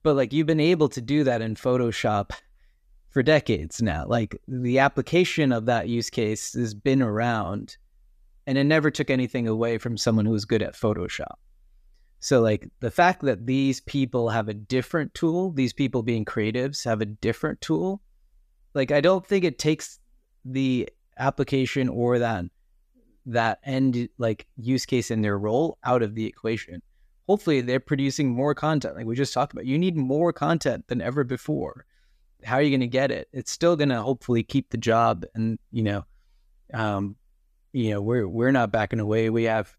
but like you've been able to do that in Photoshop for decades now like the application of that use case has been around and it never took anything away from someone who was good at photoshop so like the fact that these people have a different tool these people being creatives have a different tool like i don't think it takes the application or that that end like use case in their role out of the equation hopefully they're producing more content like we just talked about you need more content than ever before how are you going to get it it's still going to hopefully keep the job and you know um you know we're we're not backing away we have